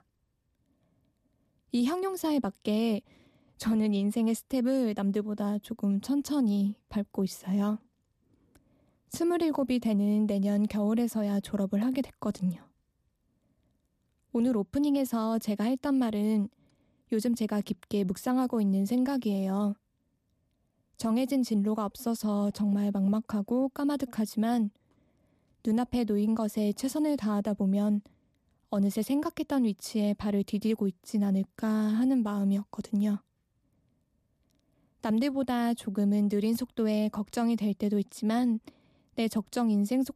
이 형용사에 맞게 저는 인생의 스텝을 남들보다 조금 천천히 밟고 있어요. 스물일곱이 되는 내년 겨울에서야 졸업을 하게 됐거든요. 오늘 오프닝에서 제가 했던 말은 요즘 제가 깊게 묵상하고 있는 생각이에요. 정해진 진로가 없어서 정말 막막하고 까마득하지만 눈앞에 놓인 것에 최선을 다하다 보면 어느새 생각했던 위치에 발을 디디고 있진 않을까 하는 마음이었거든요. 남들보다 조금은 느린 속도에 걱정이 될 때도 있지만 내 적정 인생